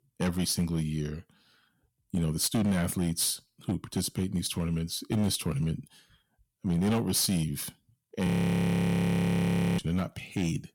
every single year. You know the student athletes who participate in these tournaments. In this tournament, I mean, they don't receive any compensation. They're not paid